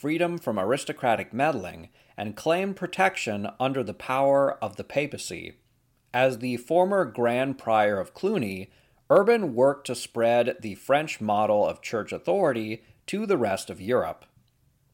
from aristocratic meddling and claimed protection under the power of the papacy. As the former grand prior of Cluny, Urban worked to spread the French model of church authority to the rest of Europe.